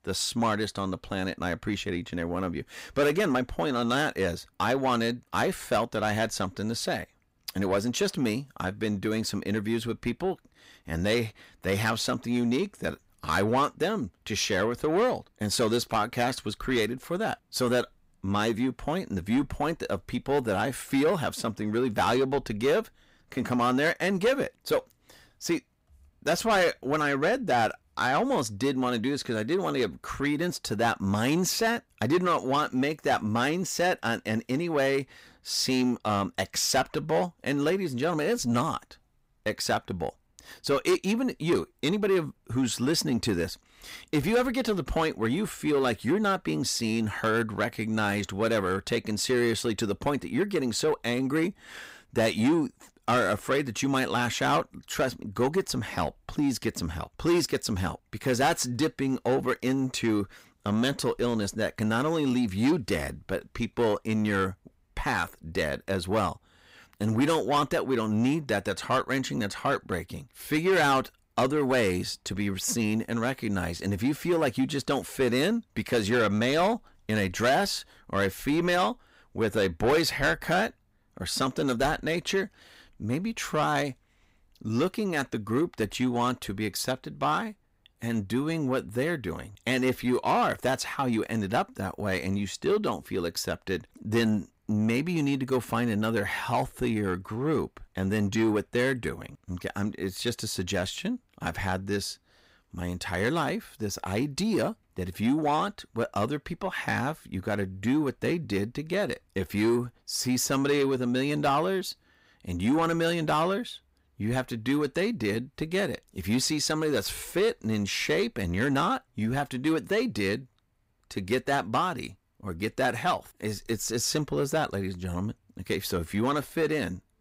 the smartest on the planet and I appreciate each and every one of you. But again, my point on that is I wanted, I felt that I had something to say. And it wasn't just me. I've been doing some interviews with people, and they they have something unique that I want them to share with the world. And so this podcast was created for that. So that my viewpoint and the viewpoint of people that I feel have something really valuable to give can come on there and give it. So see, that's why when I read that, I almost did want to do this because I didn't want to give credence to that mindset. I did not want make that mindset on in any way. Seem um, acceptable. And ladies and gentlemen, it's not acceptable. So, it, even you, anybody who's listening to this, if you ever get to the point where you feel like you're not being seen, heard, recognized, whatever, taken seriously to the point that you're getting so angry that you are afraid that you might lash out, trust me, go get some help. Please get some help. Please get some help because that's dipping over into a mental illness that can not only leave you dead, but people in your Path dead as well. And we don't want that. We don't need that. That's heart wrenching. That's heartbreaking. Figure out other ways to be seen and recognized. And if you feel like you just don't fit in because you're a male in a dress or a female with a boy's haircut or something of that nature, maybe try looking at the group that you want to be accepted by and doing what they're doing. And if you are, if that's how you ended up that way and you still don't feel accepted, then Maybe you need to go find another healthier group and then do what they're doing. Okay, I'm, it's just a suggestion. I've had this my entire life this idea that if you want what other people have, you got to do what they did to get it. If you see somebody with a million dollars and you want a million dollars, you have to do what they did to get it. If you see somebody that's fit and in shape and you're not, you have to do what they did to get that body. Or get that health. It's as simple as that, ladies and gentlemen. Okay, so if you wanna fit in